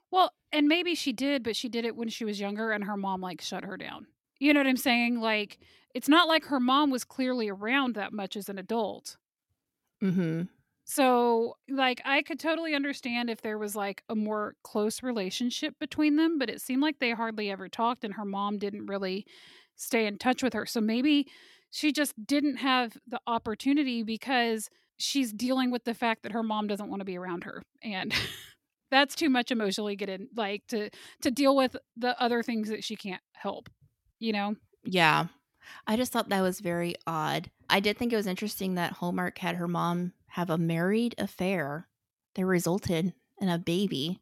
Well, and maybe she did, but she did it when she was younger and her mom, like, shut her down. You know what I'm saying? Like, it's not like her mom was clearly around that much as an adult hmm so like i could totally understand if there was like a more close relationship between them but it seemed like they hardly ever talked and her mom didn't really stay in touch with her so maybe she just didn't have the opportunity because she's dealing with the fact that her mom doesn't want to be around her and that's too much emotionally getting like to to deal with the other things that she can't help you know yeah I just thought that was very odd. I did think it was interesting that Hallmark had her mom have a married affair that resulted in a baby.